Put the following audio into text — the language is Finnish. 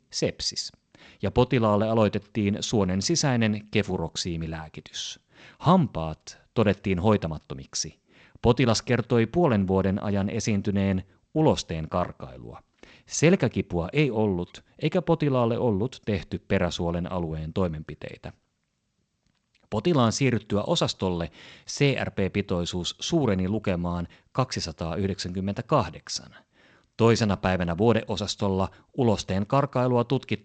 sepsis, ja potilaalle aloitettiin suonen sisäinen kefuroksiimilääkitys. Hampaat todettiin hoitamattomiksi. Potilas kertoi puolen vuoden ajan esiintyneen ulosteen karkailua. Selkäkipua ei ollut, eikä potilaalle ollut tehty peräsuolen alueen toimenpiteitä. Potilaan siirryttyä osastolle CRP-pitoisuus suureni lukemaan 298. Toisena päivänä vuodeosastolla ulosteen karkailua